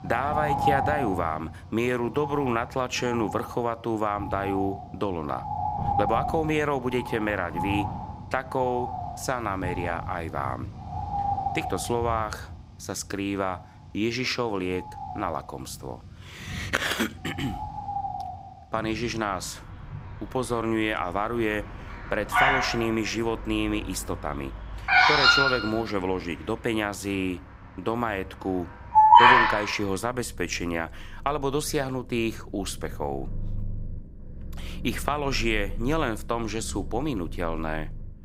Dávajte a dajú vám, mieru dobrú natlačenú vrchovatú vám dajú do luna. Lebo akou mierou budete merať vy, takou sa nameria aj vám. V týchto slovách sa skrýva Ježišov liek na lakomstvo. Pán Ježiš nás upozorňuje a varuje pred falošnými životnými istotami, ktoré človek môže vložiť do peňazí, do majetku, do vonkajšieho zabezpečenia alebo dosiahnutých úspechov. Ich falož je nielen v tom, že sú pominutelné,